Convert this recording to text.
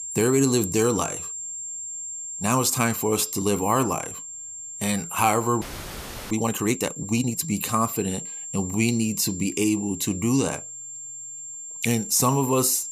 They already lived their life. Now it's time for us to live our life. And however we want to create that, we need to be confident and we need to be able to do that. And some of us,